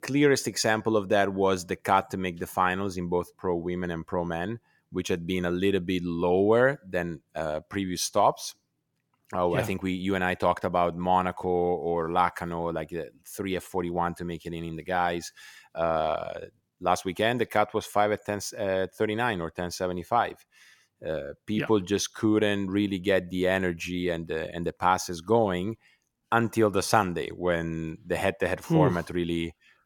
clearest example of that was the cut to make the finals in both pro women and pro men, which had been a little bit lower than uh, previous stops. Oh yeah. I think we you and I talked about Monaco or Lacano, like three at 41 to make it in in the guys. Uh, last weekend, the cut was five at 39 or 1075. Uh, people yeah. just couldn't really get the energy and the, and the passes going until the sunday when the head-to-head Ooh. format really uh